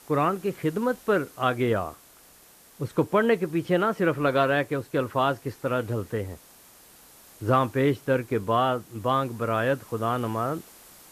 قرآن کی خدمت پر آگے آ اس کو پڑھنے کے پیچھے نہ صرف لگا رہا ہے کہ اس کے الفاظ کس طرح ڈھلتے ہیں زاں پیش در کے بعد بانگ برائےت خدا نماند